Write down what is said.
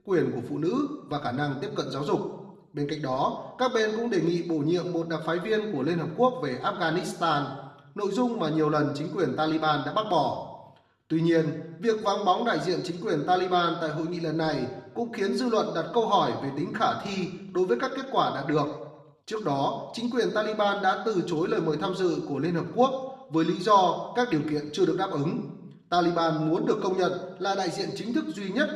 quyền của phụ nữ và khả năng tiếp cận giáo dục bên cạnh đó các bên cũng đề nghị bổ nhiệm một đặc phái viên của liên hợp quốc về afghanistan nội dung mà nhiều lần chính quyền taliban đã bác bỏ tuy nhiên việc vắng bóng đại diện chính quyền taliban tại hội nghị lần này cũng khiến dư luận đặt câu hỏi về tính khả thi đối với các kết quả đạt được trước đó chính quyền taliban đã từ chối lời mời tham dự của liên hợp quốc với lý do các điều kiện chưa được đáp ứng taliban muốn được công nhận là đại diện chính thức duy nhất